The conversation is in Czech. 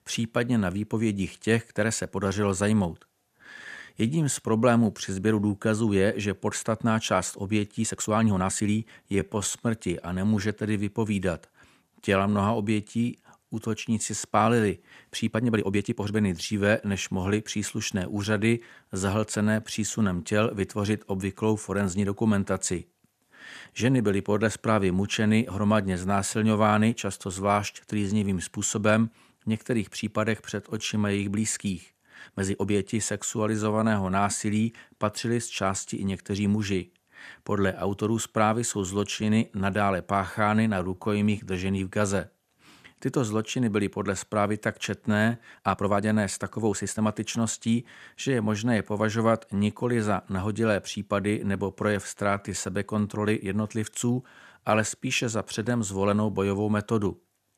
případně na výpovědích těch, které se podařilo zajmout. Jedním z problémů při sběru důkazů je, že podstatná část obětí sexuálního násilí je po smrti a nemůže tedy vypovídat. Těla mnoha obětí Útočníci spálili, případně byly oběti pohřbeny dříve, než mohly příslušné úřady, zahlcené přísunem těl, vytvořit obvyklou forenzní dokumentaci. Ženy byly podle zprávy mučeny, hromadně znásilňovány, často zvlášť trýznivým způsobem, v některých případech před očima jejich blízkých. Mezi oběti sexualizovaného násilí patřili z části i někteří muži. Podle autorů zprávy jsou zločiny nadále páchány na rukojmích držených v gaze. Tyto zločiny byly podle zprávy tak četné a prováděné s takovou systematičností, že je možné je považovat nikoli za nahodilé případy nebo projev ztráty sebekontroly jednotlivců, ale spíše za předem zvolenou bojovou metodu.